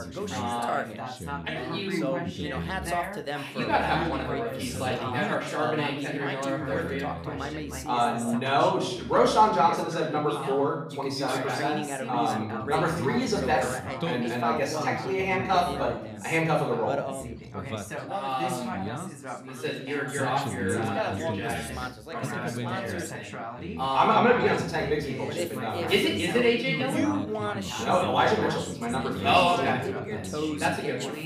Um, I bet you you gotta have one of the rookies like are Charbonnet and Kendra Miller up there for you. Uh no, Roshan Johnson is at number four, 27%. Okay. Um, number three is a veteran, and and I guess technically a handcuff, but a handcuff with a roll. Um this is you're you're off your uh your Jags running back bullshit, I think. Um, I'm I'm gonna be yeah, on some tank big bullshit bullshit, but no, no, is no, it is, is it AJ Dillon? No, Elijah Mitchell is my number three. Oh, 27%. okay. That's a good one.